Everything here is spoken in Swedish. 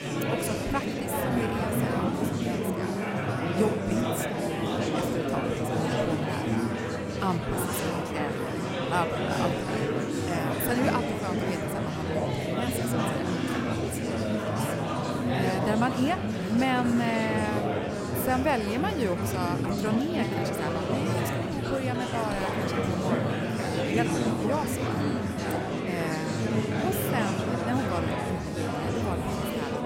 Också praktiskt som det är så är det ju också ganska jobbigt efter ett tag. Liksom, att hålla på med det här, att anpassa sig med kläder och bla, bla, bla. Allt det där. Eh, sen är det ju alltid skönt att veta att man har maten med sig. så Att säga, liksom, att eh, det finns eh, där man är. Men eh, sen väljer man ju också att dra ner. kanske så här, bara, Nej, nu ska vi nog börja med bara kanske på morgonen och kvällen. I alla fall gjorde jag så. Mm. Eh, och sen när hon var runt nio månader, då var det precis det här